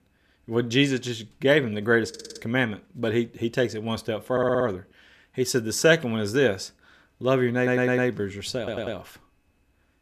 What well, Jesus just gave him the greatest commandment, but he, he takes it one step further. He said the second one is this love your neighbors yourself.